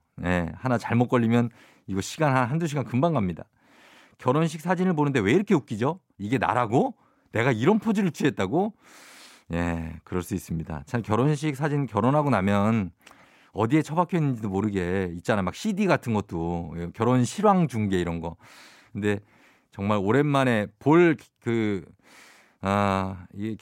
예, 네, 하나 잘못 걸리면 이거 시간 한, 한두 시간 금방 갑니다. 결혼식 사진을 보는데 왜 이렇게 웃기죠? 이게 나라고? 내가 이런 포즈를 취했다고? 예, 그럴 수 있습니다. 참 결혼식 사진 결혼하고 나면 어디에 처박혀 있는지도 모르게 있잖아. 요막 CD 같은 것도 결혼 실황 중계 이런 거. 근데 정말 오랜만에 볼그 어,